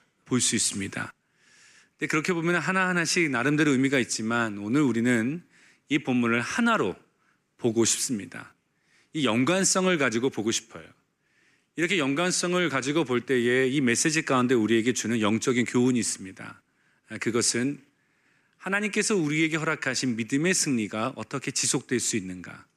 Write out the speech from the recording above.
볼수 있습니다. 그런데 그렇게 보면 하나하나씩 나름대로 의미가 있지만 오늘 우리는 이 본문을 하나로 보고 싶습니다. 이 연관성을 가지고 보고 싶어요. 이렇게 연관성을 가지고 볼 때에 이 메시지 가운데 우리에게 주는 영적인 교훈이 있습니다. 그것은 하나님께서 우리에게 허락하신 믿음의 승리가 어떻게 지속될 수 있는가?